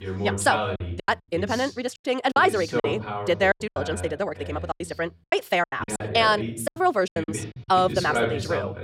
yeah so that independent redistricting advisory committee did their due diligence they did their work they came up with all these different quite fair maps and several versions of the maps that they drew